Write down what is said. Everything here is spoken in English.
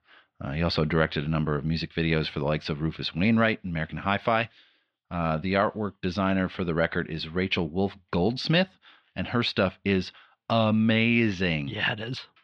uh, he also directed a number of music videos for the likes of rufus wainwright and american hi-fi uh, the artwork designer for the record is rachel wolf goldsmith and her stuff is amazing yeah it is